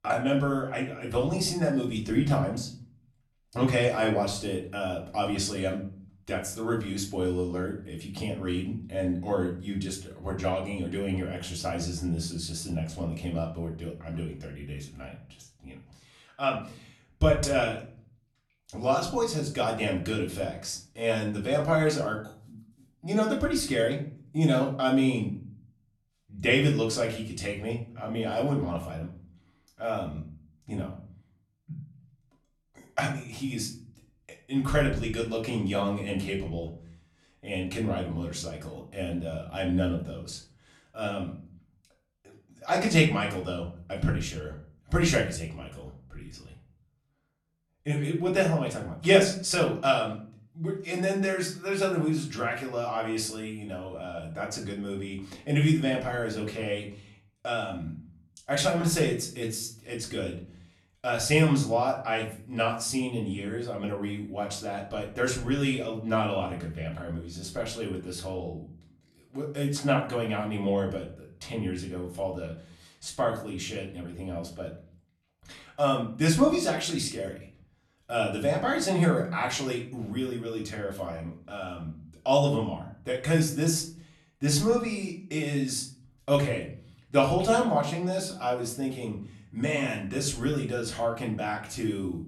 i remember I i've only seen that movie three times okay i watched it uh obviously i'm that's the review spoiler alert if you can't read and or you just were jogging or doing your exercises and this is just the next one that came up or do, I'm doing 30 days of night just you know. Um but uh Lost Boys has goddamn good effects and the vampires are you know they're pretty scary. You know, I mean David looks like he could take me. I mean, I wouldn't want to fight him. Um you know. I mean, he's incredibly good looking, young and capable, and can ride a motorcycle. And uh, I'm none of those. Um, I could take Michael though. I'm pretty sure. I'm pretty sure I could take Michael pretty easily. It, it, what the hell am I talking about? Yes, so um and then there's there's other movies Dracula obviously, you know, uh that's a good movie. Interview the Vampire is okay. Um actually I'm gonna say it's it's it's good. Uh, sam's lot i've not seen in years i'm going to re-watch that but there's really a, not a lot of good vampire movies especially with this whole it's not going out anymore but 10 years ago with all the sparkly shit and everything else but um, this movie's actually scary uh, the vampires in here are actually really really terrifying um, all of them are that because this this movie is okay the whole time watching this i was thinking man this really does harken back to